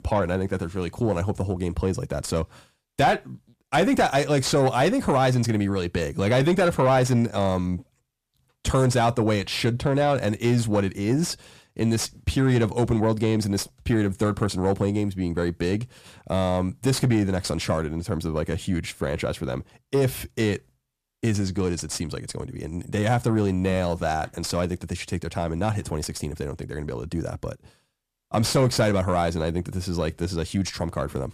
part. And I think that that's really cool, and I hope the whole game plays like that. So that, I think that, I like, so I think Horizon's going to be really big. Like, I think that if Horizon um, turns out the way it should turn out and is what it is in this period of open world games and this period of third person role-playing games being very big um, this could be the next uncharted in terms of like a huge franchise for them if it is as good as it seems like it's going to be and they have to really nail that and so i think that they should take their time and not hit 2016 if they don't think they're going to be able to do that but i'm so excited about horizon i think that this is like this is a huge trump card for them